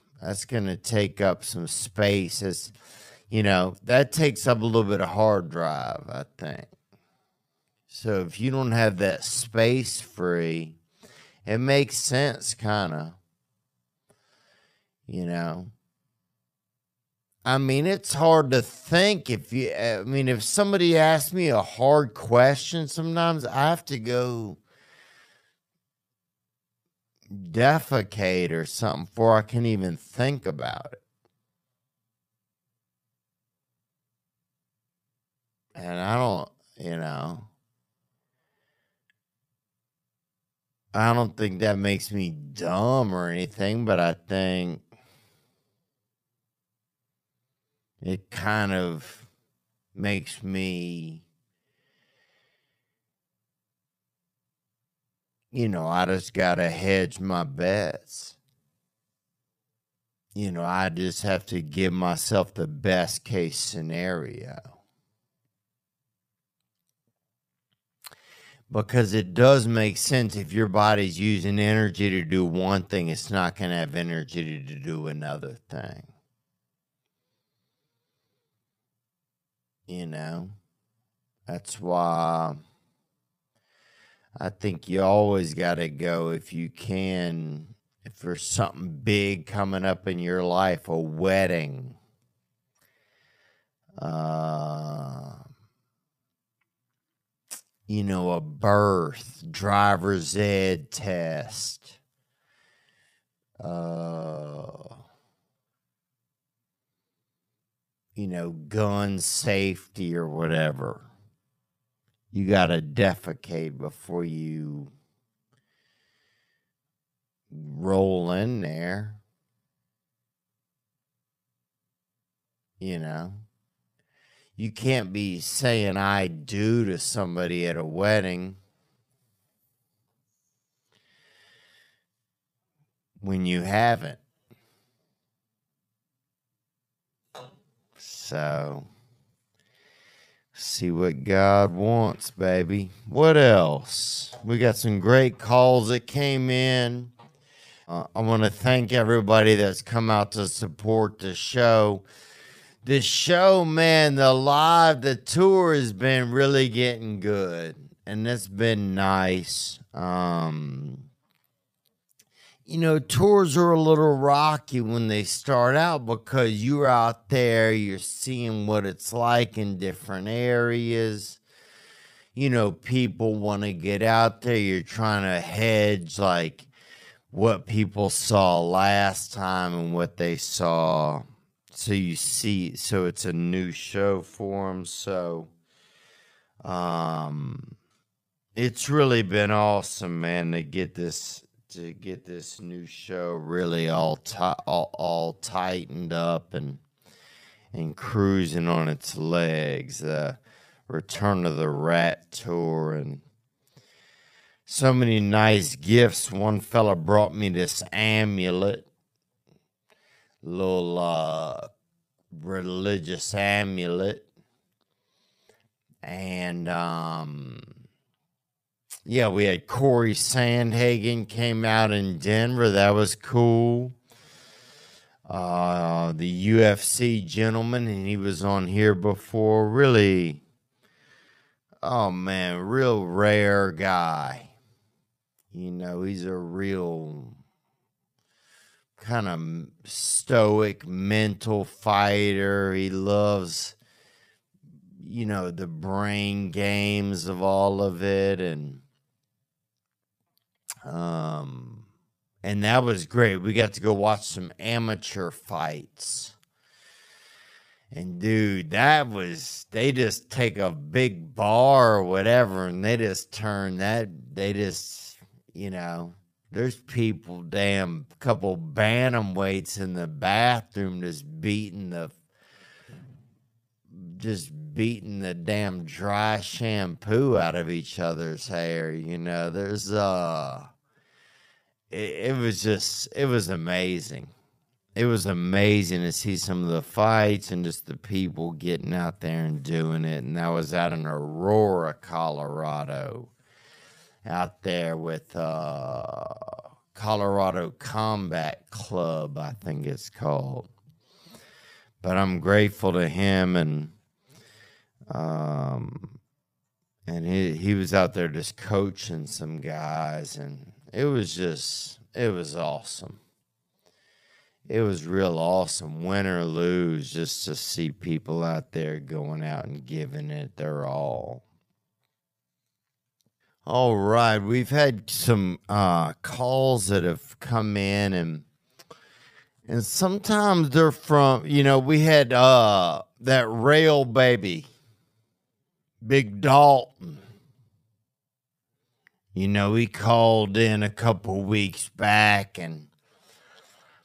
That's going to take up some space. That's, you know that takes up a little bit of hard drive. I think so. If you don't have that space free, it makes sense, kind of. You know, I mean, it's hard to think if you. I mean, if somebody asks me a hard question, sometimes I have to go defecate or something before I can even think about it. And I don't, you know, I don't think that makes me dumb or anything, but I think it kind of. Makes me, you know, I just got to hedge my bets. You know, I just have to give myself the best case scenario. Because it does make sense if your body's using energy to do one thing, it's not going to have energy to do another thing. You know, that's why I think you always got to go if you can, if there's something big coming up in your life, a wedding. Uh, you know, a birth, driver's ed test, uh, you know, gun safety or whatever. You got to defecate before you roll in there. You know, you can't be saying I do to somebody at a wedding when you haven't. So see what god wants baby what else we got some great calls that came in i want to thank everybody that's come out to support the show the show man the live the tour has been really getting good and that's been nice um you know tours are a little rocky when they start out because you're out there you're seeing what it's like in different areas you know people want to get out there you're trying to hedge like what people saw last time and what they saw so you see so it's a new show for them so um it's really been awesome, man, to get this to get this new show really all t- all, all tightened up and and cruising on its legs. The uh, Return of the Rat tour and so many nice gifts. One fella brought me this amulet, little uh, religious amulet, and um, yeah, we had Corey Sandhagen came out in Denver. That was cool. Uh, the UFC gentleman and he was on here before. Really, oh man, real rare guy. You know, he's a real Kind of stoic mental fighter. He loves, you know, the brain games of all of it, and um, and that was great. We got to go watch some amateur fights, and dude, that was they just take a big bar or whatever, and they just turn that. They just you know, there's people damn couple weights in the bathroom just beating the, just beating the damn dry shampoo out of each other's hair. You know, there's uh, it, it was just it was amazing. It was amazing to see some of the fights and just the people getting out there and doing it. And that was out in Aurora, Colorado, out there with uh, Colorado Combat Club, I think it's called. But I'm grateful to him. And, um, and he, he was out there just coaching some guys. And it was just, it was awesome. It was real awesome, win or lose, just to see people out there going out and giving it their all. All right. We've had some uh, calls that have come in and and sometimes they're from you know we had uh that rail baby big dalton you know he called in a couple of weeks back and